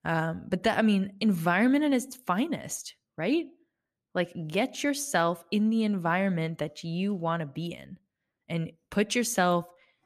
um, but that i mean environment in its finest right like get yourself in the environment that you want to be in and put yourself